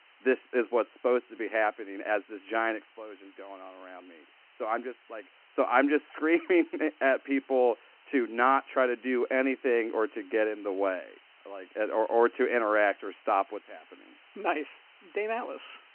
This is what's supposed to be happening as this giant explosion is going on around me. So I'm just like, so I'm just screaming at people to not try to do anything or to get in the way, like, or, or to interact or stop what's happening. Nice. Dame Atlas,